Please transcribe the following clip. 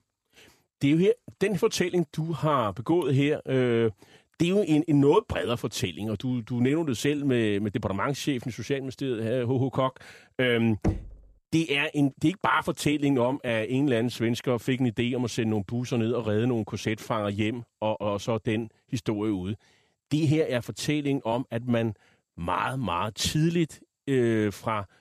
Det er jo her, den fortælling, du har begået her... Øh, det er jo en, en noget bredere fortælling, og du, du nævner det selv med, med Departementschefen i Socialministeriet, H.H. Uh, Koch. Det er en, det er ikke bare fortællingen om, at en eller anden svensker fik en idé om at sende nogle busser ned og redde nogle korsetfanger hjem, og, og så den historie ude. Det her er fortællingen om, at man meget, meget tidligt øh, fra